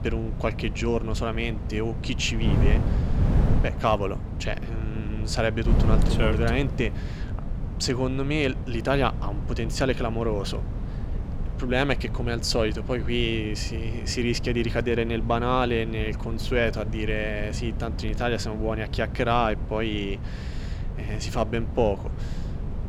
per un qualche giorno solamente o chi ci vive beh cavolo cioè, mh, sarebbe tutto un altro certo. mondo veramente secondo me l'Italia ha un potenziale clamoroso il problema è che come al solito poi qui si, si rischia di ricadere nel banale, nel consueto a dire sì tanto in Italia siamo buoni a chiacchierare e poi eh, si fa ben poco.